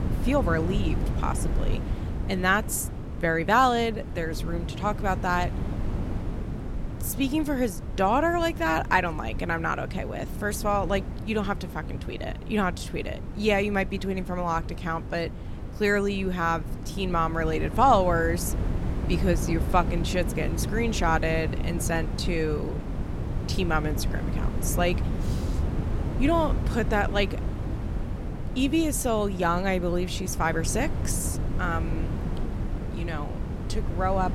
feel relieved, possibly. And that's very valid. There's room to talk about that. Speaking for his daughter like that, I don't like and I'm not okay with. First of all, like you don't have to fucking tweet it. You don't have to tweet it. Yeah, you might be tweeting from a locked account, but clearly you have teen mom related followers because your fucking shit's getting screenshotted and sent to teen mom Instagram accounts. Like you don't put that like Evie is so young, I believe she's five or six. Um, you know, to grow